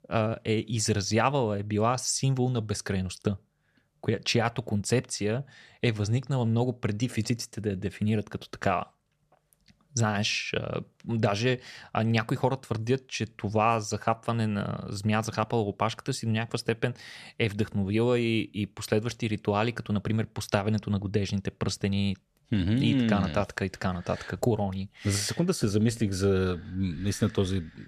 а, е изразявала, е била символ на безкрайността, коя, чиято концепция е възникнала много преди физиците да я дефинират като такава. Знаеш, даже някои хора твърдят, че това захапване на змия, захапала опашката си, до някаква степен е вдъхновила и последващи ритуали, като например поставянето на годежните пръстени и така нататък, и така нататък, корони. За секунда се замислих за наистина този